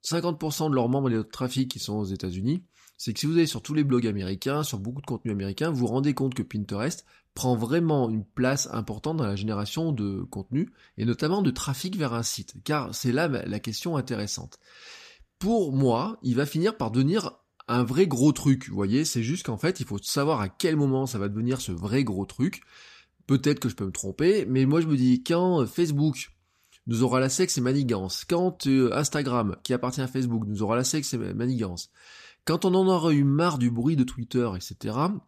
50% de leurs membres et de leur trafic qui sont aux États-Unis, c'est que si vous allez sur tous les blogs américains, sur beaucoup de contenus américains, vous vous rendez compte que Pinterest prend vraiment une place importante dans la génération de contenu et notamment de trafic vers un site. Car c'est là la question intéressante. Pour moi, il va finir par devenir un vrai gros truc. Vous voyez, c'est juste qu'en fait, il faut savoir à quel moment ça va devenir ce vrai gros truc. Peut-être que je peux me tromper, mais moi je me dis, quand Facebook nous aura la sexe et manigance, quand Instagram, qui appartient à Facebook, nous aura la sexe et manigance, quand on en aura eu marre du bruit de Twitter, etc.